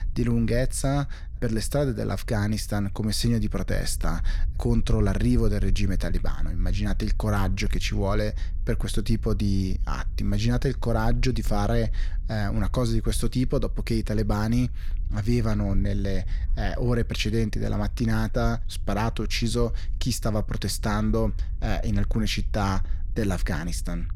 di lunghezza per le strade dell'Afghanistan come segno di protesta contro l'arrivo del regime talibano immaginate il coraggio che ci vuole per questo tipo di atti immaginate il coraggio di fare eh, una cosa di questo tipo dopo che i talebani avevano nelle eh, ore precedenti della mattinata sparato, ucciso chi stava protestando eh, in alcune città dell'Afghanistan.